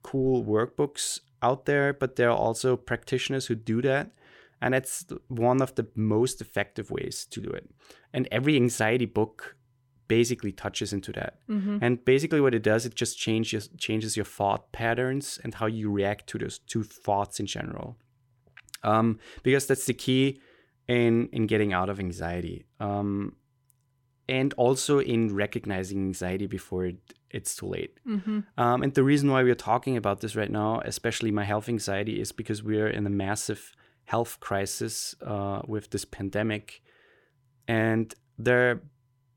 cool workbooks out there, but there are also practitioners who do that, and it's one of the most effective ways to do it. And every anxiety book basically touches into that. Mm-hmm. And basically, what it does, it just changes changes your thought patterns and how you react to those two thoughts in general, um, because that's the key. In, in getting out of anxiety, um, and also in recognizing anxiety before it, it's too late. Mm-hmm. Um, and the reason why we're talking about this right now, especially my health anxiety, is because we are in a massive health crisis uh, with this pandemic, and there